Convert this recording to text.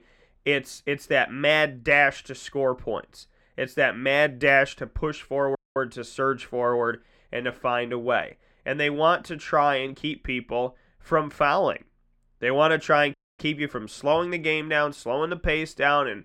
it's it's that mad dash to score points. It's that mad dash to push forward to surge forward and to find a way. And they want to try and keep people from fouling. They want to try and keep you from slowing the game down, slowing the pace down and